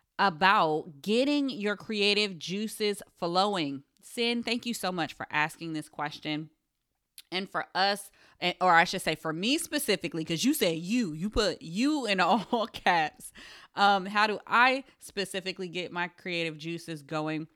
about getting your creative juices flowing. Sin, thank you so much for asking this question. And for us, or I should say for me specifically, because you say you, you put you in all caps. Um, how do I specifically get my creative juices going?